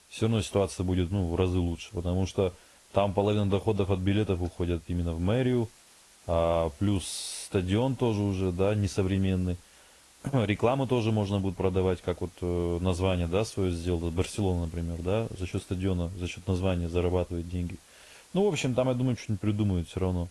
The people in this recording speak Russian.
все равно ситуация будет ну, в разы лучше, потому что там половина доходов от билетов уходит именно в мэрию, а плюс стадион тоже уже да, несовременный рекламу тоже можно будет продавать, как вот название, да, свое сделал, Барселона, например, да, за счет стадиона, за счет названия зарабатывает деньги. Ну, в общем, там, я думаю, что-нибудь придумают все равно.